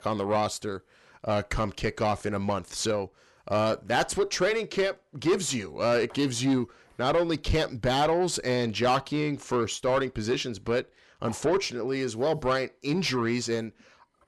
on the roster uh, come kickoff in a month. So. Uh, that's what training camp gives you. Uh, it gives you not only camp battles and jockeying for starting positions, but unfortunately, as well, Bryant, injuries. And